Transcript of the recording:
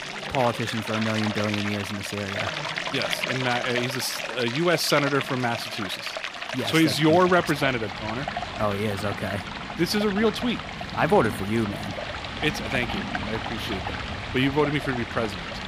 politician for a million billion years in this area. Yes, in Ma- he's a, a U.S. senator from Massachusetts. Yes, so he's your representative, asked. Connor. Oh, he is. Okay, this is a real tweet. I voted for you, man. It's uh, thank you. I appreciate that. But you voted me for to be president.